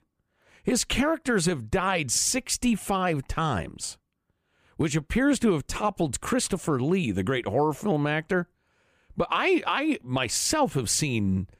His characters have died 65 times, which appears to have toppled Christopher Lee, the great horror film actor. But I, I myself have seen